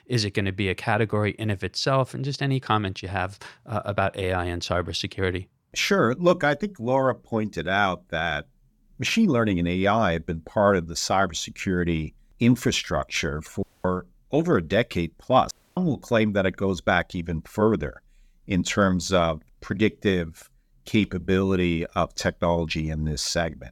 is it going to be a category in of itself and just any comments you have uh, about ai and cybersecurity sure look i think laura pointed out that machine learning and ai have been part of the cybersecurity infrastructure for over a decade plus some will claim that it goes back even further in terms of predictive capability of technology in this